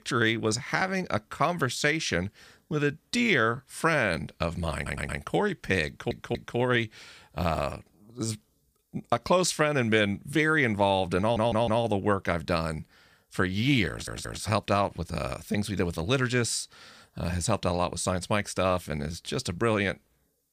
was having a conversation with a dear friend of mine corey pig corey uh a close friend and been very involved in all the work i've done for years helped out with uh things we did with the liturgists uh, has helped out a lot with science mike stuff and is just a brilliant